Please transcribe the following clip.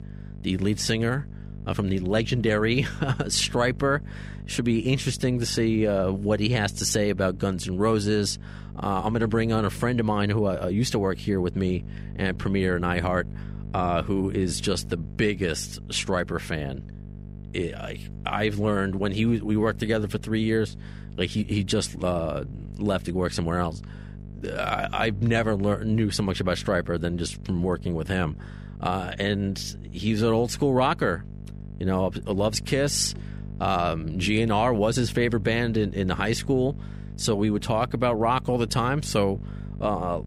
the lead singer. Uh, from the legendary uh, Striper. Should be interesting to see uh, what he has to say about Guns N' Roses. Uh, I'm going to bring on a friend of mine who uh, used to work here with me and Premier and iHeart, uh, who is just the biggest Striper fan. It, I, I've learned when he was, we worked together for three years, like he he just uh, left to work somewhere else. I, I've never learned, knew so much about Striper than just from working with him. Uh, and he's an old school rocker you know, loves kiss. Um, gnr was his favorite band in, in high school, so we would talk about rock all the time. so, uh,